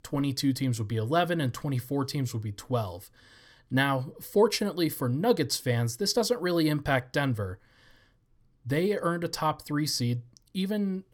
22 teams would be 11, and 24 teams would be 12. Now, fortunately for Nuggets fans, this doesn't really impact Denver. They earned a top three seed. Even